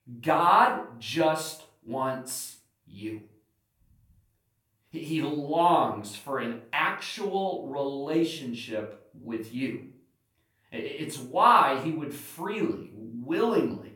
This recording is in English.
God just wants you. He longs for an actual relationship with you. It's why he would freely, willingly,